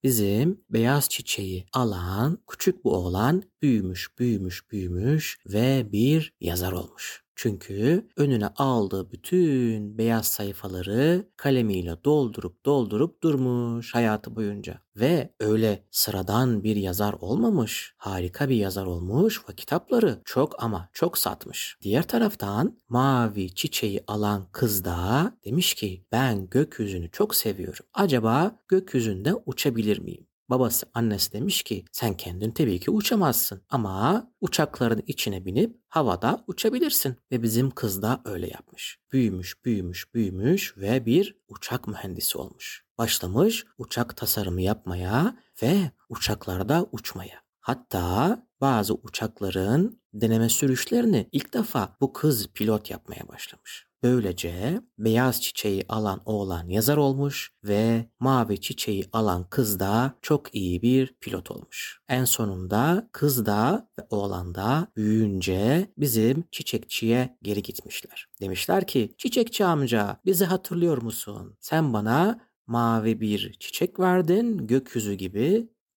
bizim beyaz çiçeği alan küçük bu oğlan büyümüş büyümüş büyümüş ve bir yazar olmuş. Çünkü önüne aldığı bütün beyaz sayfaları kalemiyle doldurup doldurup durmuş hayatı boyunca ve öyle sıradan bir yazar olmamış. Harika bir yazar olmuş ve kitapları çok ama çok satmış. Diğer taraftan mavi çiçeği alan kız da demiş ki ben gökyüzünü çok seviyorum. Acaba gökyüzünde uçabilir Miyim? babası annesi demiş ki sen kendin tabii ki uçamazsın ama uçakların içine binip havada uçabilirsin ve bizim kız da öyle yapmış. Büyümüş, büyümüş, büyümüş ve bir uçak mühendisi olmuş. Başlamış uçak tasarımı yapmaya ve uçaklarda uçmaya. Hatta bazı uçakların deneme sürüşlerini ilk defa bu kız pilot yapmaya başlamış. Böylece beyaz çiçeği alan oğlan yazar olmuş ve mavi çiçeği alan kız da çok iyi bir pilot olmuş. En sonunda kız da ve oğlan da büyüyünce bizim çiçekçiye geri gitmişler. Demişler ki çiçekçi amca bizi hatırlıyor musun? Sen bana mavi bir çiçek verdin gökyüzü gibi